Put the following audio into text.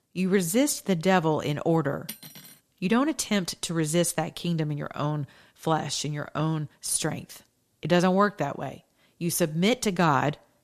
You resist the devil in order. You don't attempt to resist that kingdom in your own flesh, in your own strength. It doesn't work that way. You submit to God.